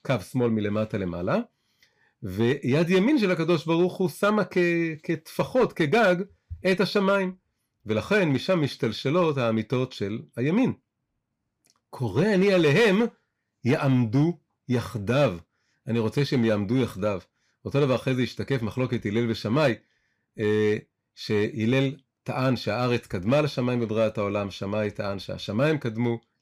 קו שמאל מלמטה למעלה. ויד ימין של הקדוש ברוך הוא שמה כטפחות, כגג, את השמיים. ולכן משם משתלשלות האמיתות של הימין. קורא אני עליהם, יעמדו יחדיו. אני רוצה שהם יעמדו יחדיו. אותו דבר אחרי זה השתקף מחלוקת הלל ושמי, אה, שהלל טען שהארץ קדמה לשמיים בבריאת העולם, שמאי טען שהשמיים קדמו